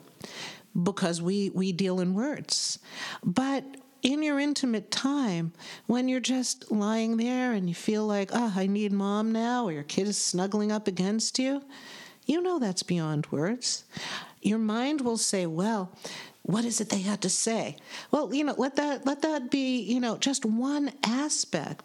Because we, we deal in words. But in your intimate time, when you're just lying there and you feel like, oh, I need mom now, or your kid is snuggling up against you, you know that's beyond words. Your mind will say, well, what is it they had to say? Well, you know, let that, let that be, you know, just one